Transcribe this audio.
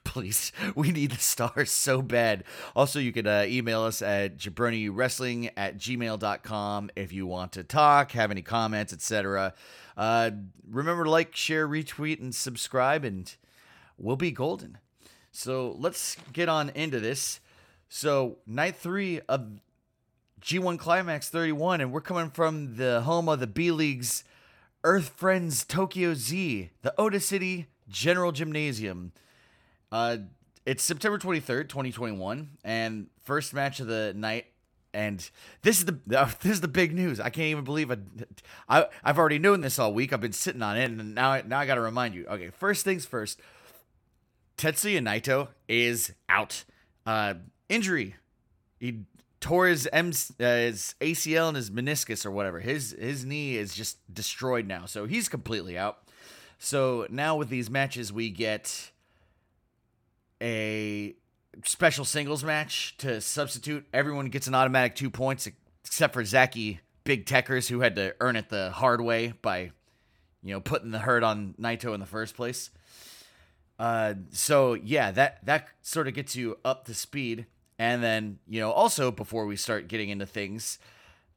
Please. We need the stars so bad. Also, you can uh, email us at Wrestling at gmail.com if you want to talk, have any comments, etc. Uh, remember to like, share, retweet, and subscribe and Will be golden, so let's get on into this. So, night three of G1 Climax 31, and we're coming from the home of the B League's Earth Friends Tokyo Z, the Oda City General Gymnasium. Uh, it's September 23rd, 2021, and first match of the night. And this is the this is the big news I can't even believe I, I, I've already known this all week, I've been sitting on it, and now, now I gotta remind you. Okay, first things first. Tetsuya Naito is out, Uh injury. He tore his, MC, uh, his ACL and his meniscus, or whatever. His his knee is just destroyed now, so he's completely out. So now with these matches, we get a special singles match to substitute. Everyone gets an automatic two points, except for Zacky Big Techers, who had to earn it the hard way by, you know, putting the hurt on Naito in the first place. Uh, so yeah, that that sort of gets you up to speed, and then you know, also before we start getting into things,